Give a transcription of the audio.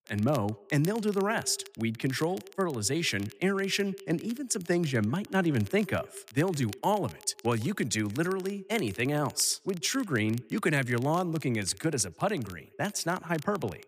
and mow, and they'll do the rest: weed control, fertilization, aeration, and even some things you might not even think of. They'll do all of it, while well, you can do literally anything else. With True Green, you can have your lawn looking as good as a putting green. That's not hyperbole.